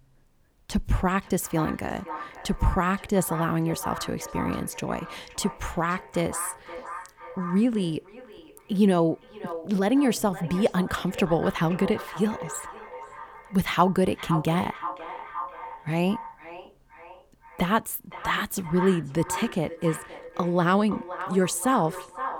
to practice feeling good to practice allowing yourself to experience joy to practice really you know letting yourself be uncomfortable with how good it feels with how good it can get right that's that's really the ticket is allowing yourself